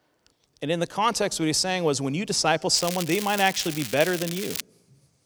And in the context, what he's saying was when you disciple someone, they might actually be better than you.